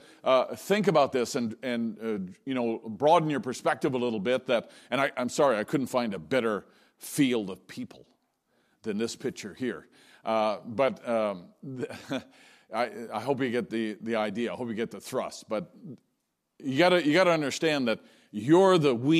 think about this and and uh, you know broaden your perspective a little bit. That and I, I'm sorry, I couldn't find a better field of people than this picture here. Uh, but um, the, I, I hope you get the the idea. I hope you get the thrust. But you gotta you gotta understand that. You're the